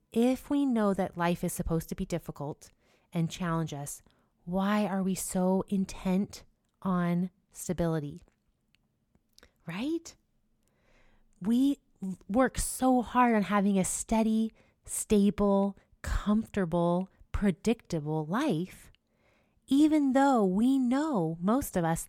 if we know that life is supposed to be difficult and challenge us, why are we so intent on stability? Right? We work so hard on having a steady, stable, comfortable, predictable life, even though we know most of us